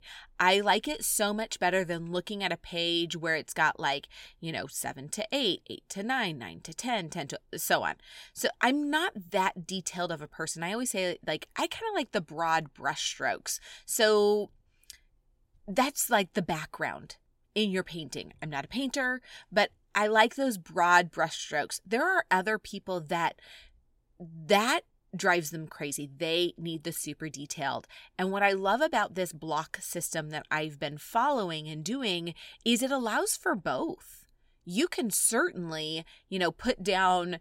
i like it so much better than looking at a page where it's got like you know seven to eight eight to nine nine to ten ten to so on so i'm not that detailed of a person i always say like i kind of like the broad brushstrokes so that's like the background in your painting i'm not a painter but i like those broad brushstrokes there are other people that that drives them crazy they need the super detailed and what i love about this block system that i've been following and doing is it allows for both you can certainly you know put down